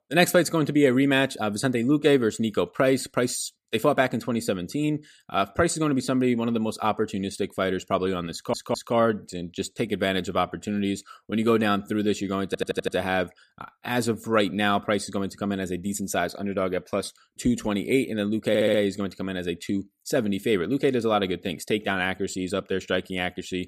The next fight is going to be a rematch of uh, Vicente Luque versus Nico Price. Price. They fought back in 2017. Uh, Price is going to be somebody, one of the most opportunistic fighters probably on this card, and just take advantage of opportunities. When you go down through this, you're going to have, uh, as of right now, Price is going to come in as a decent sized underdog at plus 228, and then Luque is going to come in as a 270 favorite. Luque does a lot of good things. Takedown accuracy is up there, striking accuracy,